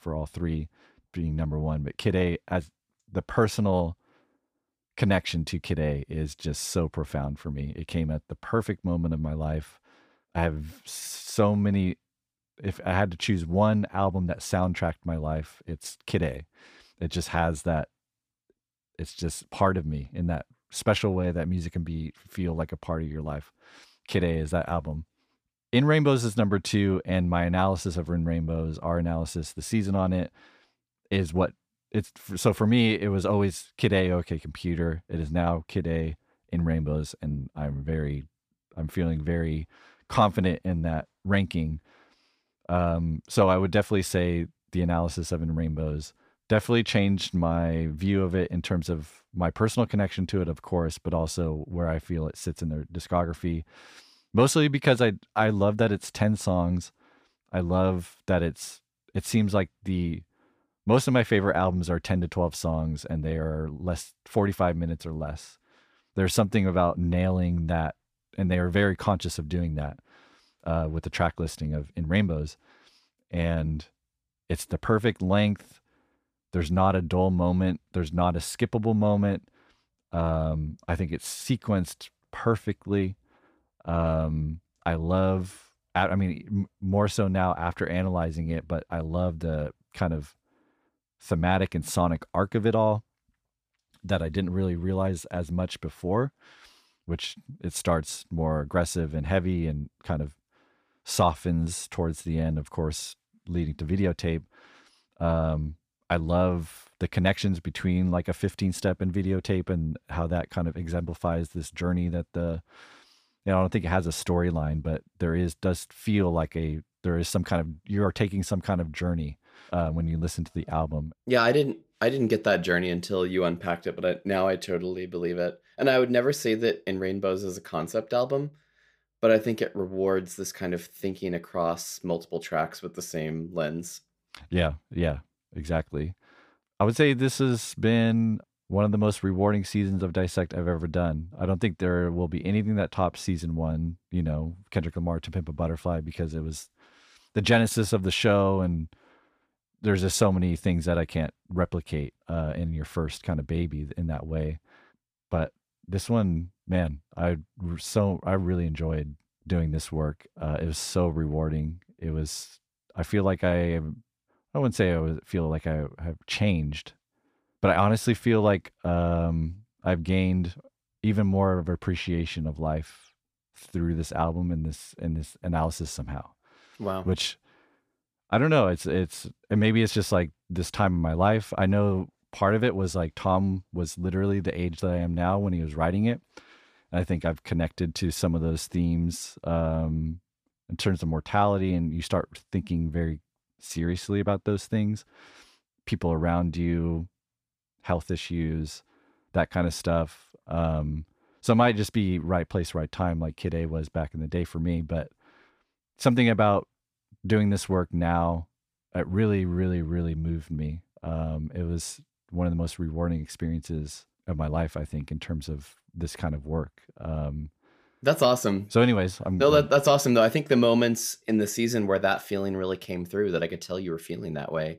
for all three being number one but kid a as the personal connection to kid a is just so profound for me it came at the perfect moment of my life i have so many if i had to choose one album that soundtracked my life it's kid a it just has that it's just part of me in that special way that music can be feel like a part of your life. Kid A is that album. In Rainbows is number two, and my analysis of In Rainbows, our analysis, the season on it, is what it's. So for me, it was always Kid A, okay, Computer. It is now Kid A, In Rainbows, and I'm very, I'm feeling very confident in that ranking. Um, So I would definitely say the analysis of In Rainbows. Definitely changed my view of it in terms of my personal connection to it, of course, but also where I feel it sits in their discography. Mostly because I I love that it's ten songs. I love that it's it seems like the most of my favorite albums are ten to twelve songs, and they are less forty five minutes or less. There's something about nailing that, and they are very conscious of doing that uh, with the track listing of In Rainbows, and it's the perfect length. There's not a dull moment. There's not a skippable moment. Um, I think it's sequenced perfectly. Um, I love, I mean, more so now after analyzing it, but I love the kind of thematic and sonic arc of it all that I didn't really realize as much before, which it starts more aggressive and heavy and kind of softens towards the end, of course, leading to videotape. Um, I love the connections between like a 15 step and videotape and how that kind of exemplifies this journey that the, you know, I don't think it has a storyline, but there is, does feel like a, there is some kind of, you are taking some kind of journey uh, when you listen to the album. Yeah, I didn't, I didn't get that journey until you unpacked it, but I, now I totally believe it. And I would never say that in Rainbows is a concept album, but I think it rewards this kind of thinking across multiple tracks with the same lens. Yeah, yeah. Exactly. I would say this has been one of the most rewarding seasons of dissect I've ever done. I don't think there will be anything that tops season 1, you know, Kendrick Lamar to Pimp a Butterfly because it was the genesis of the show and there's just so many things that I can't replicate uh in your first kind of baby in that way. But this one, man, I re- so I really enjoyed doing this work. Uh, it was so rewarding. It was I feel like I'm I wouldn't say I feel like I have changed, but I honestly feel like um, I've gained even more of an appreciation of life through this album and this and this analysis somehow. Wow! Which I don't know. It's it's and maybe it's just like this time in my life. I know part of it was like Tom was literally the age that I am now when he was writing it, and I think I've connected to some of those themes um, in terms of mortality, and you start thinking very. Seriously about those things, people around you, health issues, that kind of stuff. Um, so it might just be right place, right time, like Kid A was back in the day for me. But something about doing this work now, it really, really, really moved me. Um, it was one of the most rewarding experiences of my life. I think in terms of this kind of work. Um, that's awesome. So, anyways, I'm no, that, that's awesome though. I think the moments in the season where that feeling really came through that I could tell you were feeling that way